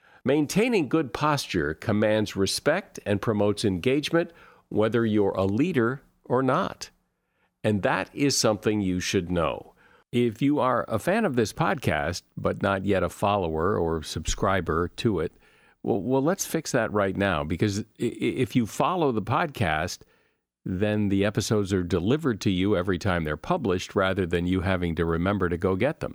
Maintaining good posture commands respect and promotes engagement, whether you're a leader or not. And that is something you should know. If you are a fan of this podcast, but not yet a follower or subscriber to it, well, well, let's fix that right now. Because if you follow the podcast, then the episodes are delivered to you every time they're published rather than you having to remember to go get them.